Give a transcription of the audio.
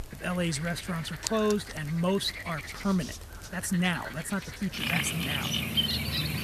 of LA's restaurants are closed and most are permanent. That's now. That's not the future. That's now.